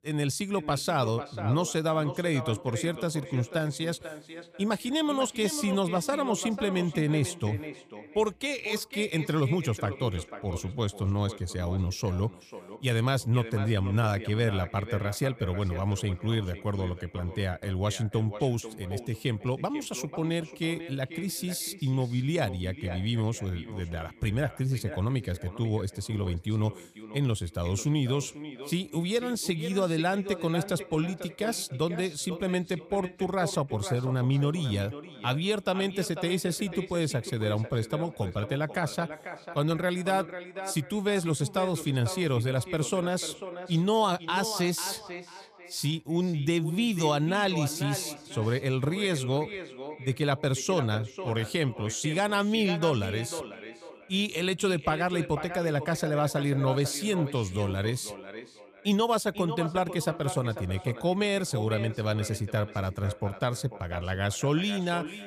en el siglo pasado no se daban créditos por ciertas circunstancias, imaginémonos que si nos basáramos simplemente en esto, ¿Por qué es que entre los muchos factores, por supuesto no es que sea uno solo, y además no tendría nada que ver la parte racial, pero bueno, vamos a incluir de acuerdo a lo que plantea el Washington Post en este ejemplo, vamos a suponer que la crisis inmobiliaria que vivimos, de las primeras crisis económicas que tuvo este siglo XXI en los Estados Unidos, si hubieran seguido adelante con estas políticas donde simplemente por tu raza o por ser una minoría abiertamente se te dice si sí, tú puedes acceder a un préstamo, cómprate la casa, cuando en realidad, si tú ves los estados financieros de las personas y no haces sí, un debido análisis sobre el riesgo de que la persona, por ejemplo, si gana mil dólares y el hecho de pagar la hipoteca de la casa le va a salir 900 dólares. Y no vas a contemplar que esa persona tiene que comer, seguramente va a necesitar para transportarse, pagar la gasolina,